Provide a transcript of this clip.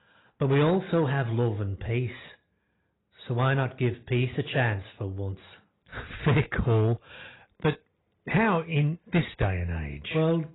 but we also have love and peace. So why not give peace a chance for once? Fair call. But how in this day and age? Well,